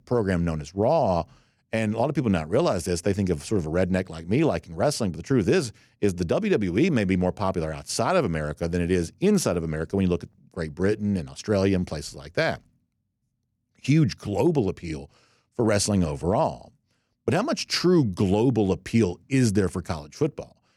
program known as Raw and a lot of people not realize this they think of sort of a redneck like me liking wrestling but the truth is is the WWE may be more popular outside of America than it is inside of America when you look at Great Britain and Australia and places like that huge global appeal for wrestling overall but how much true global appeal is there for college football